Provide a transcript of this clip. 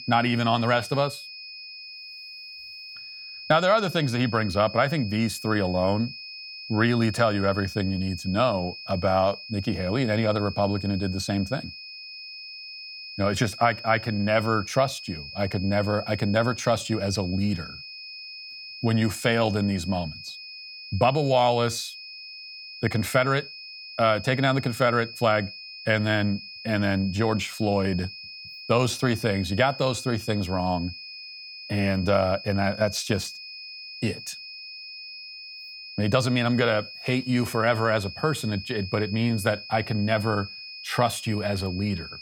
not even on the rest of us now there are other things that he brings up but i think these three alone Really, tell you everything you need to know about Nikki Haley and any other Republican who did the same thing. You know, it's just I, I can never trust you. I could never I can never trust you as a leader when you failed in these moments. Bubba Wallace, the Confederate uh, taking down the Confederate flag, and then and then George Floyd, those three things. You got those three things wrong, and uh, and that, that's just it it doesn't mean i'm going to hate you forever as a person it, it, but it means that i can never trust you as a leader